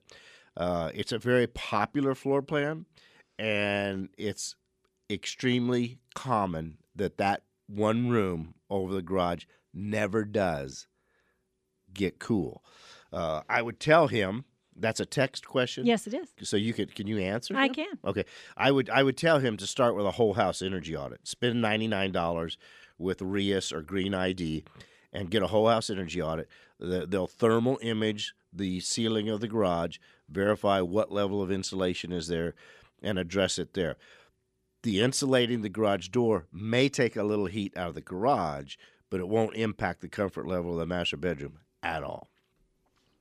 Uh, it's a very popular floor plan, and it's extremely common that that one room over the garage never does get cool. Uh, I would tell him that's a text question. Yes, it is. So you can can you answer? I them? can. Okay, I would I would tell him to start with a whole house energy audit. Spend ninety nine dollars with rias or Green ID. And get a whole house energy audit. They'll thermal image the ceiling of the garage, verify what level of insulation is there, and address it there. The insulating the garage door may take a little heat out of the garage, but it won't impact the comfort level of the master bedroom at all.